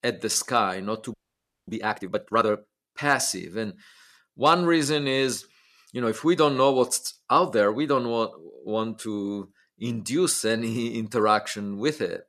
at the sky, not to be active, but rather passive. And one reason is, you know if we don't know what's out there, we don't want, want to induce any interaction with it, uh,